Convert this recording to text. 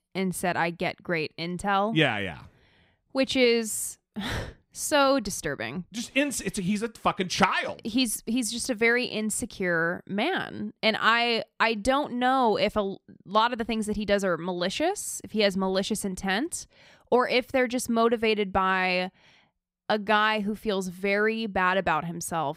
and said I get great intel. Yeah, yeah. Which is so disturbing. Just in, it's a, he's a fucking child. He's he's just a very insecure man. And I I don't know if a lot of the things that he does are malicious, if he has malicious intent, or if they're just motivated by a guy who feels very bad about